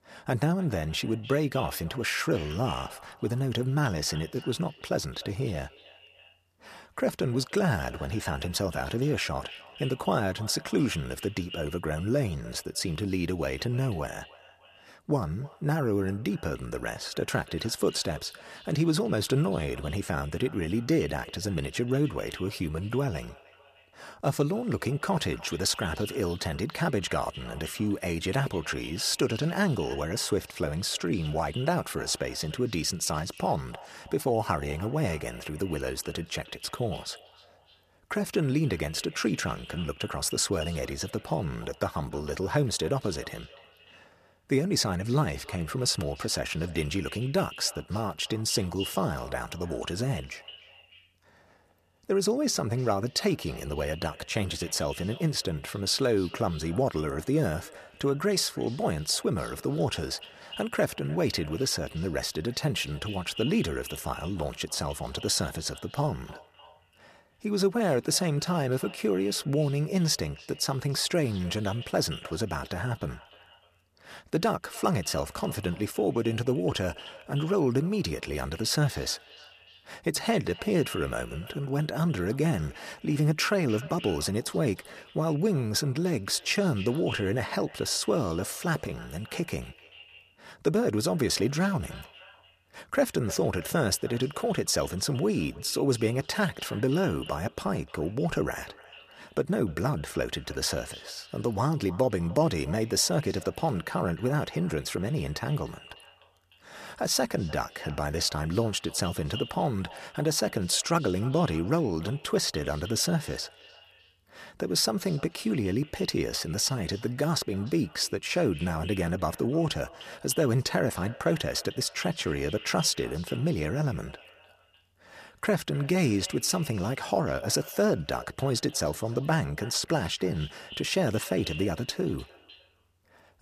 and now and then she would break off into a shrill laugh, with a note of malice in it that was not pleasant to hear. Crefton was glad when he found himself out of earshot, in the quiet and seclusion of the deep overgrown lanes that seemed to lead away to nowhere. One, narrower and deeper than the rest, attracted his footsteps, and he was almost annoyed when he found that it really did act as a miniature roadway to a human dwelling. A forlorn looking cottage with a scrap of ill tended cabbage garden and a few aged apple trees stood at an angle where a swift flowing stream widened out for a space into a decent sized pond before hurrying away again through the willows that had checked its course. Crefton leaned against a tree trunk and looked across the swirling eddies of the pond at the humble little homestead opposite him. The only sign of life came from a small procession of dingy looking ducks that marched in single file down to the water's edge. There is always something rather taking in the way a duck changes itself in an instant from a slow, clumsy waddler of the earth to a graceful, buoyant swimmer of the waters, and Crefton waited with a certain arrested attention to watch the leader of the file launch itself onto the surface of the pond. He was aware at the same time of a curious warning instinct that something strange and unpleasant was about to happen. The duck flung itself confidently forward into the water and rolled immediately under the surface. Its head appeared for a moment and went under again, leaving a trail of bubbles in its wake, while wings and legs churned the water in a helpless swirl of flapping and kicking. The bird was obviously drowning. Crefton thought at first that it had caught itself in some weeds or was being attacked from below by a pike or water rat. But no blood floated to the surface, and the wildly bobbing body made the circuit of the pond current without hindrance from any entanglement. A second duck had by this time launched itself into the pond, and a second struggling body rolled and twisted under the surface. There was something peculiarly piteous in the sight of the gasping beaks that showed now and again above the water, as though in terrified protest at this treachery of a trusted and familiar element. Crefton gazed with something like horror as a third duck poised itself on the bank and splashed in to share the fate of the other two.